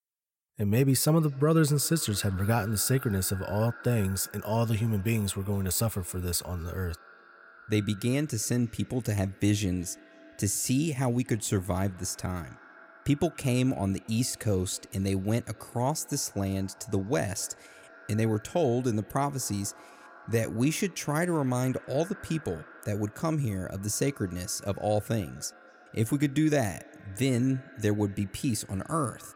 And maybe some of the brothers and sisters had forgotten the sacredness of all things, and all the human beings were going to suffer for this on the earth. They began to send people to have visions to see how we could survive this time. People came on the East Coast and they went across this land to the West, and they were told in the prophecies. That we should try to remind all the people that would come here of the sacredness of all things. If we could do that, then there would be peace on earth.